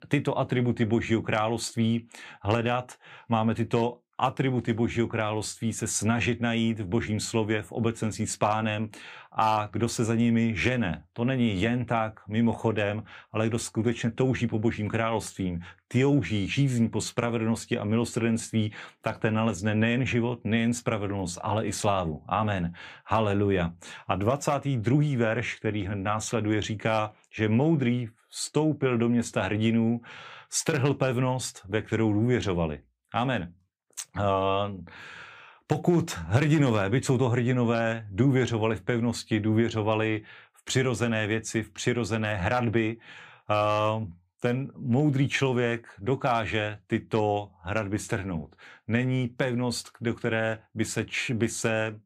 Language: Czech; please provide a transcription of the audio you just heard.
tyto atributy Božího království, hledat, máme tyto atributy Božího království se snažit najít v Božím slově, v obecenství s pánem a kdo se za nimi žene. To není jen tak mimochodem, ale kdo skutečně touží po Božím královstvím, touží žízní po spravedlnosti a milostrdenství, tak ten nalezne nejen život, nejen spravedlnost, ale i slávu. Amen. Haleluja. A 22. verš, který hned následuje, říká, že moudrý vstoupil do města hrdinů, strhl pevnost, ve kterou důvěřovali. Amen. Uh, pokud hrdinové, byť jsou to hrdinové, důvěřovali v pevnosti, důvěřovali v přirozené věci, v přirozené hradby, uh, ten moudrý člověk dokáže tyto hradby strhnout. Není pevnost, do které by se, č, by se